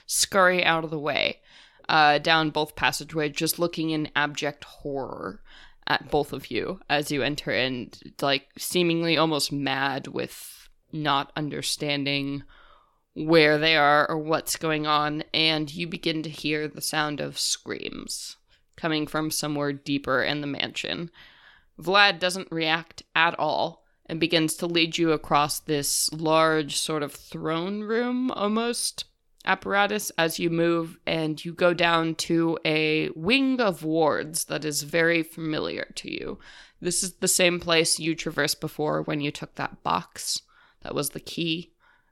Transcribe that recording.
scurry out of the way uh, down both passageways, just looking in abject horror at both of you as you enter and like seemingly almost mad with not understanding where they are or what's going on, and you begin to hear the sound of screams coming from somewhere deeper in the mansion. Vlad doesn't react at all and begins to lead you across this large sort of throne room almost apparatus as you move and you go down to a wing of wards that is very familiar to you. This is the same place you traversed before when you took that box. That was the key.